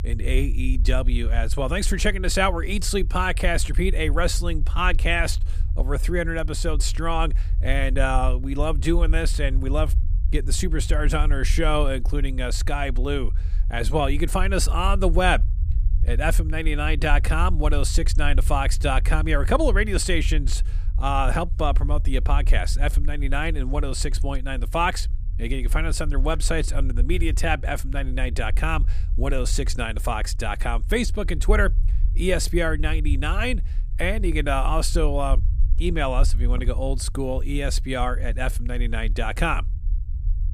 in AEW as well. Thanks for checking us out. We're Eat Sleep, Podcast Repeat, a wrestling podcast over 300 episodes strong. And uh, we love doing this and we love getting the superstars on our show, including uh, Sky Blue as well. You can find us on the web at fm99.com, 1069 to fox.com. Yeah, a couple of radio stations. Uh, help uh, promote the uh, podcast fm 99 and 106.9 the fox again you can find us on their websites under the media tab fm 99.com 106.9 The fox.com facebook and twitter espr 99 and you can uh, also uh, email us if you want to go old school ESPR at fm 99.com